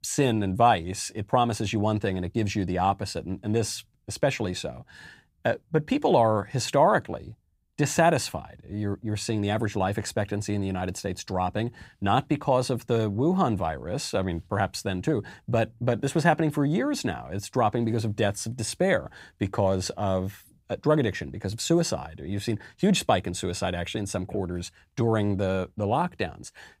sin and vice, it promises you one thing and it gives you the opposite, and, and this. Especially so. Uh, but people are historically dissatisfied. You're, you're seeing the average life expectancy in the United States dropping, not because of the Wuhan virus, I mean, perhaps then too, but, but this was happening for years now. It's dropping because of deaths of despair, because of uh, drug addiction because of suicide. Or you've seen huge spike in suicide actually in some quarters during the, the lockdowns.